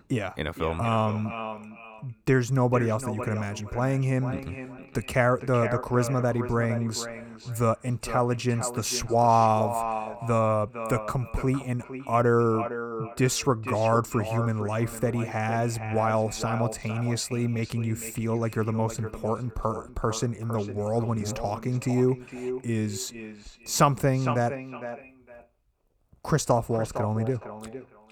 yeah. in a film um there's nobody else that you can imagine playing him Mm-mm. the char- the the charisma that he brings the intelligence the suave the the complete and utter disregard for human life that he has while simultaneously making you feel like you're the most important per- person in the world when he's mm-hmm. talking to you is something that Christoph Waltz could only do